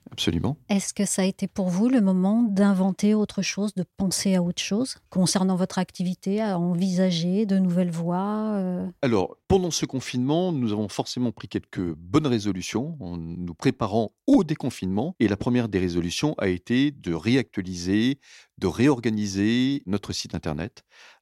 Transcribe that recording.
Absolument. Est-ce que ça a été pour vous le moment d'inventer autre chose, de penser à autre chose concernant votre activité, à envisager de nouvelles voies euh... Alors pendant ce confinement, nous avons forcément pris quelques bonnes résolutions en nous préparant au déconfinement et la première des résolutions a été de réactualiser, de réorganiser notre site internet